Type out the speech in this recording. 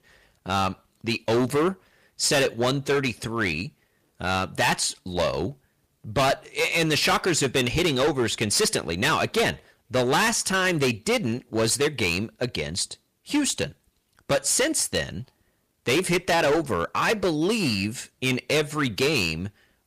Um, the over. Set at 133, uh, that's low, but and the Shockers have been hitting overs consistently. Now, again, the last time they didn't was their game against Houston, but since then, they've hit that over. I believe in every game,